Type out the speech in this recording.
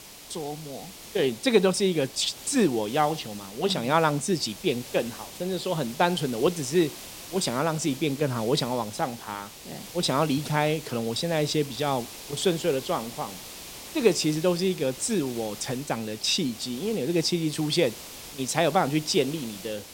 琢磨。对，这个就是一个自我要求嘛。我想要让自己变更好、嗯，甚至说很单纯的，我只是我想要让自己变更好，我想要往上爬。对，我想要离开可能我现在一些比较不顺遂的状况，这个其实都是一个自我成长的契机。因为你有这个契机出现。你才有办法去建立你的